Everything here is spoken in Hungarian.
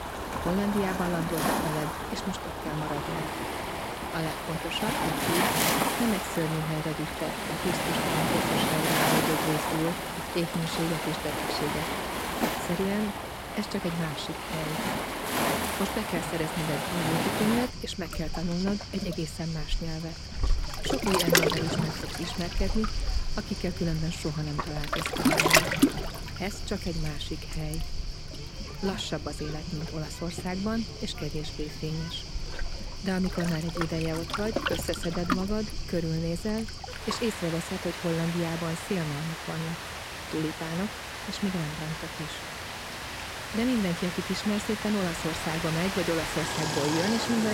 Hollandiában landoltak veled, és most ott kell maradnod. A legfontosabb, hogy tudd, nem egy szörnyű helyre vittek, egy guztustalan koszos helyre, ahol dögvész túl, éhínségek és betegségek. Egyszerűen ez csak egy másik hely. Most be kell szerezned egy új útikönyvet, könyvet, és meg kell tanulnod egy egészen más nyelvet. Sok új emberrel is meg fogsz ismerkedni, akikkel különben soha nem találkoztál volna. Ez csak egy másik hely. Lassabb az élet, mint Olaszországban, és kevésbé fényes. De amikor már egy ideje ott vagy, összeszeded magad, körülnézel, és észreveszed, hogy Hollandiában szélmalmok vannak, tulipánok, és még rembrandtok is. De mindenki, akit ismersz, éppen Olaszországba megy, vagy Olaszországból jön, és